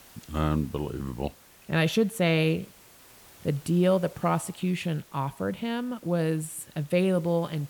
Unbelievable. And I should say, the deal the prosecution offered him was available